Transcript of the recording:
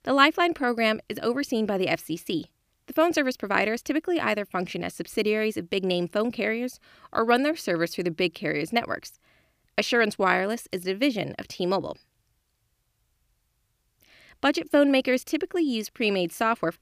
The Lifeline program is overseen by the FCC. The phone service providers typically either function as subsidiaries of big name phone carriers or run their servers through the big carriers' networks. Assurance Wireless is a division of T Mobile. Budget phone makers typically use pre made software